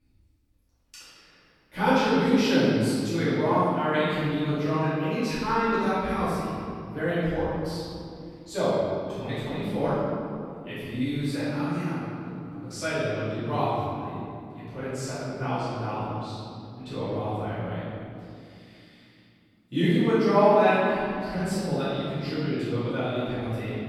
contributions to a roth ira can be withdrawn at any time without penalty very important so 2024 if you said oh yeah i'm excited i want to do roth you, you put in $7000 into a Roth IRA. You can withdraw that principle that you contributed to it without any penalty,